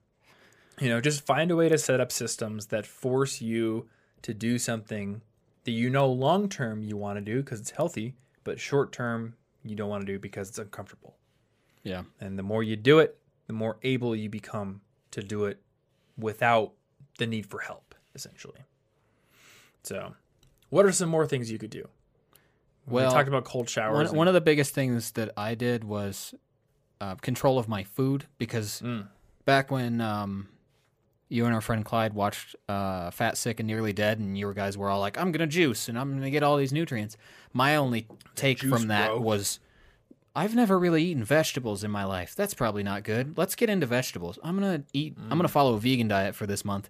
You know, just find a way to set up systems that force you to do something that you know long term you want to do because it's healthy, but short term you don't want to do because it's uncomfortable. Yeah. And the more you do it, the more able you become to do it without the need for help, essentially. So, what are some more things you could do? Well, we talked about cold showers. One of, one of the biggest things that I did was uh, control of my food because mm. back when um, you and our friend Clyde watched uh, Fat, Sick, and Nearly Dead and you guys were all like, I'm going to juice and I'm going to get all these nutrients. My only take juice, from that bro. was I've never really eaten vegetables in my life. That's probably not good. Let's get into vegetables. I'm going to eat mm. – I'm going to follow a vegan diet for this month.